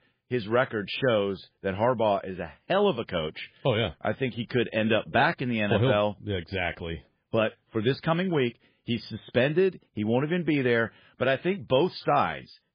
his record shows that Harbaugh is a hell of a coach. oh yeah I think he could end up back in the NFL oh, yeah, exactly but for this coming week, He's suspended. He won't even be there. But I think both sides